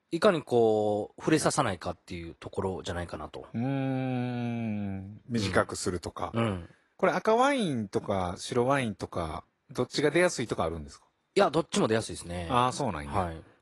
いかにこう触れささないかっていうところじゃないかなと短くするとか、うんうん、これ赤ワインとか白ワインとかどっちが出やすいとかあるんですかいやどっちも出やすいですねああそうなんです、ね